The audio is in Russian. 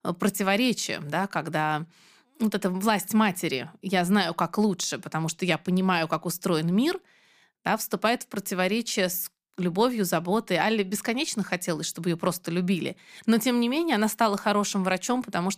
противоречием, да, когда вот эта власть матери, я знаю, как лучше, потому что я понимаю, как устроен мир, да, вступает в противоречие с любовью, заботой. Али бесконечно хотелось, чтобы ее просто любили. Но тем не менее, она стала хорошим врачом, потому